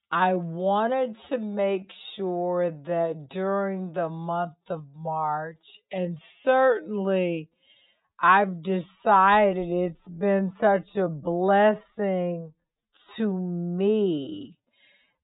I wanted to make sure that during the month of March, and certainly, I've decided it's been such a blessing to me